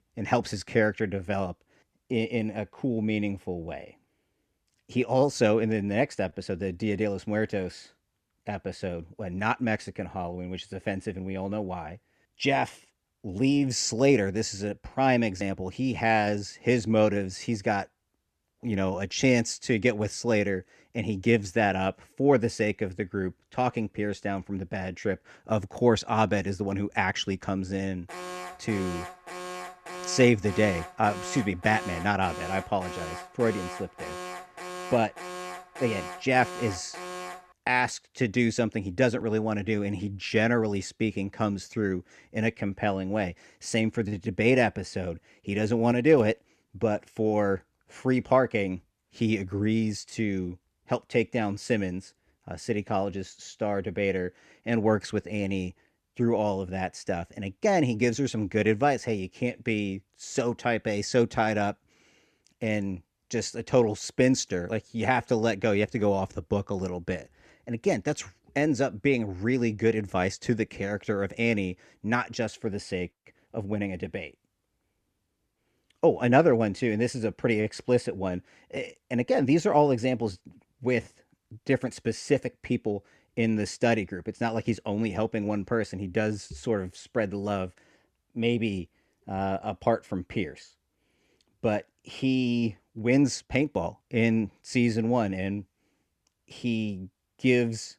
and helps his character develop. In a cool, meaningful way. He also, in the next episode, the Dia de los Muertos episode, not Mexican Halloween, which is offensive, and we all know why. Jeff leaves Slater. This is a prime example. He has his motives. He's got, you know, a chance to get with Slater, and he gives that up for the sake of the group, talking Pierce down from the bad trip. Of course, Abed is the one who actually comes in to. Save the day. Uh, excuse me, Batman. Not Abed. I apologize. Freudian slip there. But again, Jeff is asked to do something he doesn't really want to do, and he, generally speaking, comes through in a compelling way. Same for the debate episode. He doesn't want to do it, but for free parking, he agrees to help take down Simmons, a City College's star debater, and works with Annie. Through all of that stuff. And again, he gives her some good advice. Hey, you can't be so type A, so tied up, and just a total spinster. Like, you have to let go, you have to go off the book a little bit. And again, that ends up being really good advice to the character of Annie, not just for the sake of winning a debate. Oh, another one, too, and this is a pretty explicit one. And again, these are all examples with different specific people. In the study group. It's not like he's only helping one person. He does sort of spread the love, maybe uh, apart from Pierce. But he wins paintball in season one and he gives